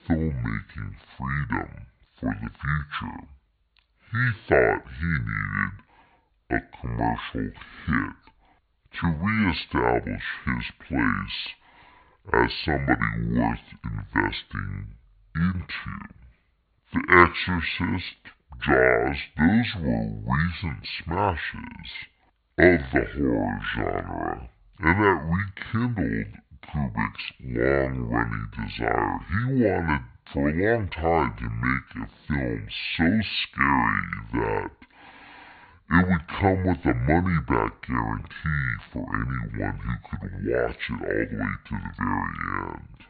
freedom for the future he thought he needed a commercial hit to re-establish his place as somebody worth investing into the exorcist jaws those were recent smashes of the horror genre and that rekindled kubrick's long-running desire he wanted for a long time to make a film so scary that it would come with a money-back guarantee for anyone who could watch it all the way to the very end